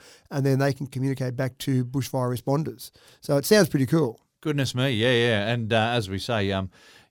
and then they can communicate back to bushfire responders. So it sounds pretty cool. Goodness me, yeah, yeah. And uh, as we say, um,